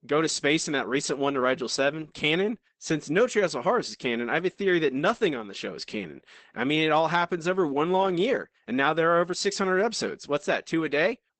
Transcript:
Go to space in that recent one to Rigel 7, canon? Since no Trials of Hearts is canon, I have a theory that nothing on the show is canon. I mean, it all happens over one long year, and now there are over 600 episodes. What's that, two a day?